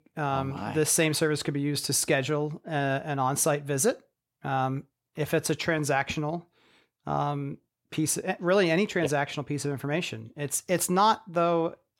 um, oh the same service could be used to schedule a, an on-site visit um, if it's a transactional um, piece, really any transactional piece of information. It's it's not though